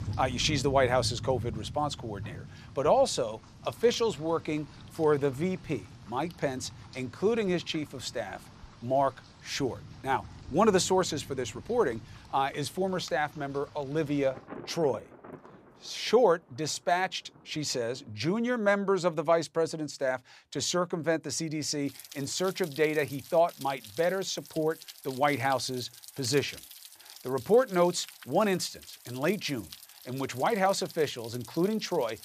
Uh, she's the White House's COVID response coordinator, but also officials working for the VP, Mike Pence, including his chief of staff, Mark Short. Now, one of the sources for this reporting uh, is former staff member Olivia Troy. Short dispatched, she says, junior members of the vice president's staff to circumvent the CDC in search of data he thought might better support the White House's position. The report notes one instance in late June. In which White House officials, including Troy,